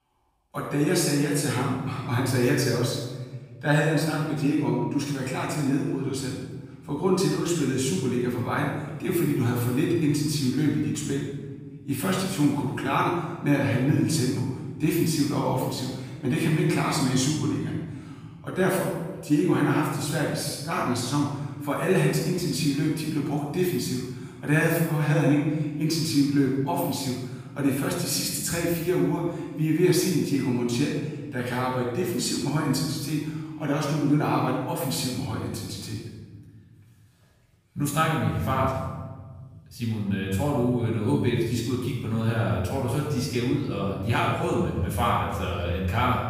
og da jeg sagde ja til ham, og han sagde ja til os, der havde jeg en snak med Diego om, du skal være klar til at nedbryde dig selv. For grunden til, at du ikke spillede Superliga for Vejle, det er jo fordi, du havde for lidt intensivt løb i dit spil. I første division kunne du klare dig med at have middel tempo, defensivt og offensivt, men det kan man ikke klare sig med i Superligaen. Og derfor Diego, han har haft det svært i starten af sæsonen, for alle hans intensive løb, de blev brugt defensivt, og der havde han ingen intensivt løb offensivt. Og det er først de sidste 3-4 uger, vi er ved at se en Diego Montiel, der kan arbejde defensivt med høj intensitet, og der også nu begynder at arbejde offensivt med høj intensitet. Nu snakker vi fart, Simon, tror du, når AB hvis de skal ud og kigge på noget her, tror du så, at de skal ud, og de har jo prøvet med, med fart, altså en karter